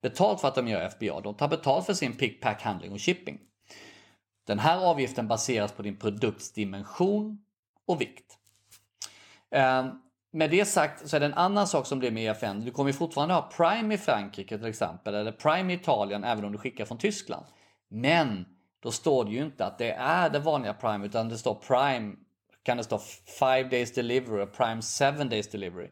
betalt för att de gör FBA. De tar betalt för sin pick pack handling och shipping. Den här avgiften baseras på din produkts dimension och vikt. Med det sagt så är det en annan sak som blir med FN. Du kommer ju fortfarande ha Prime i Frankrike till exempel eller Prime i Italien även om du skickar från Tyskland. Men då står det ju inte att det är det vanliga Prime utan det står Prime, kan det stå Five Days Delivery, Prime Seven Days Delivery.